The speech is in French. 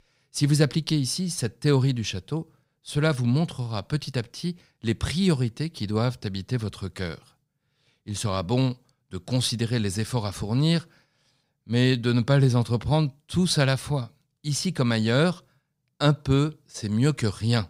Si vous appliquez ici cette théorie du château, cela vous montrera petit à petit les priorités qui doivent habiter votre cœur. Il sera bon de considérer les efforts à fournir, mais de ne pas les entreprendre tous à la fois. Ici comme ailleurs, un peu c'est mieux que rien.